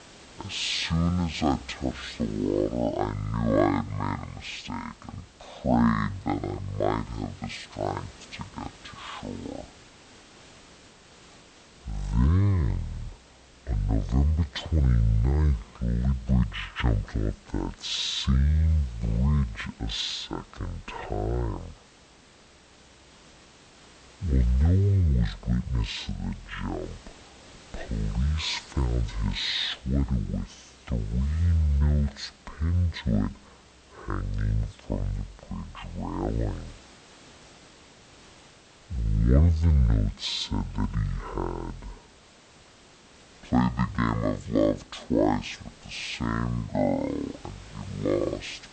as soon as I touched the water I knew I had made a mistake and prayed that I might have the strength to get to shore. Then, on November 29th, Libridge jumped off that same bridge a second time. While no one was witness to the jump, police found his sweater with three notes pinned to it hanging from the bridge railing. One of the notes said that he had played the game of love twice with the same girl and he lost